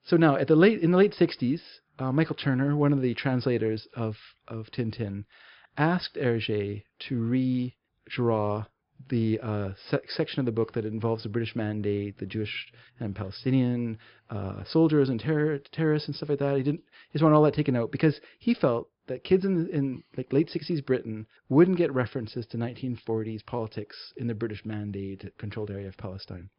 so now, at the late in the late sixties, uh, Michael Turner, one of the translators of, of Tintin, asked Hergé to redraw the uh, se- section of the book that involves the British Mandate, the Jewish and Palestinian uh, soldiers and ter- terrorists and stuff like that. He didn't. He's want all that taken out because he felt that kids in the, in like late sixties Britain wouldn't get references to nineteen forties politics in the British Mandate controlled area of Palestine,